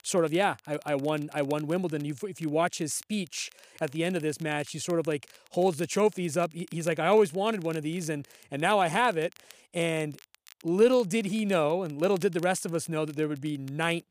Sort of yeah I, I won I won Wimbledon if you watch his speech at the end of this match, he sort of like holds the trophies up he's like, I always wanted one of these and and now I have it, and little did he know, and little did the rest of us know that there would be